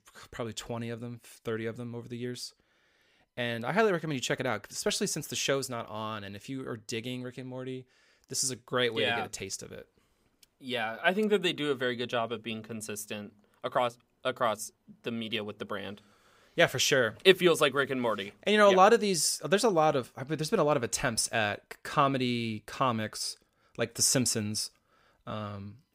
probably twenty of them, thirty of them over the years. And I highly recommend you check it out, especially since the show's not on. And if you are digging Rick and Morty, this is a great way yeah. to get a taste of it. Yeah, I think that they do a very good job of being consistent across across the media with the brand. Yeah, for sure. It feels like Rick and Morty. And you know, a yeah. lot of these, there's a lot of, I mean, there's been a lot of attempts at comedy comics like The Simpsons um,